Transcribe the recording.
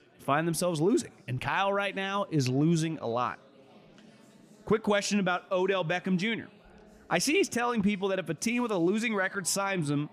find themselves losing. And Kyle right now is losing a lot. Quick question about Odell Beckham Jr. I see he's telling people that if a team with a losing record signs him,